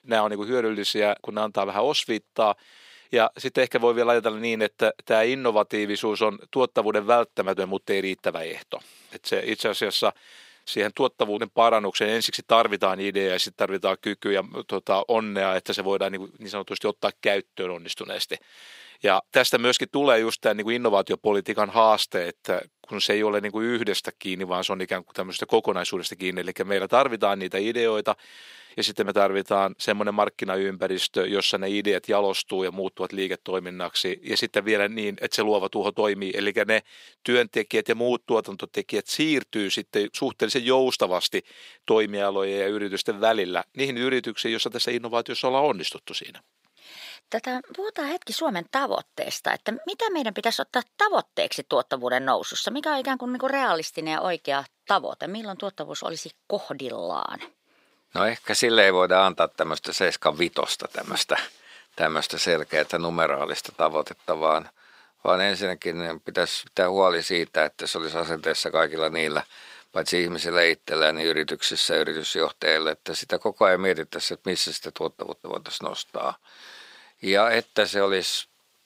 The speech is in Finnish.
nämä on niin kuin hyödyllisiä, kun ne antaa vähän osviittaa, ja sitten ehkä voi vielä ajatella niin, että tämä innovatiivisuus on tuottavuuden välttämätön, mutta ei riittävä ehto, että se itse asiassa, Siihen tuottavuuden parannukseen ensiksi tarvitaan idea ja sitten tarvitaan kyky ja onnea, että se voidaan niin sanotusti ottaa käyttöön onnistuneesti. Ja tästä myöskin tulee just tämä innovaatiopolitiikan haaste, että kun se ei ole niin kuin yhdestä kiinni, vaan se on ikään kuin tämmöisestä kokonaisuudesta kiinni, eli meillä tarvitaan niitä ideoita. Ja sitten me tarvitaan semmoinen markkinaympäristö, jossa ne ideat jalostuu ja muuttuvat liiketoiminnaksi. Ja sitten vielä niin, että se luova tuho toimii. Eli ne työntekijät ja muut tuotantotekijät siirtyy sitten suhteellisen joustavasti toimialojen ja yritysten välillä. Niihin yrityksiin, joissa tässä innovaatiossa ollaan onnistuttu siinä. Tätä Puhutaan hetki Suomen tavoitteesta, että mitä meidän pitäisi ottaa tavoitteeksi tuottavuuden nousussa? Mikä on ikään kuin niinku realistinen ja oikea tavoite? Milloin tuottavuus olisi kohdillaan? No ehkä sille ei voida antaa tämmöistä 75 vitosta tämmöistä, tämmöistä selkeää numeraalista tavoitetta, vaan, vaan, ensinnäkin pitäisi pitää huoli siitä, että se olisi asenteessa kaikilla niillä, paitsi ihmisillä itsellään, niin yrityksessä yrityksissä ja että sitä koko ajan mietittäisiin, että missä sitä tuottavuutta voitaisiin nostaa. Ja että se olisi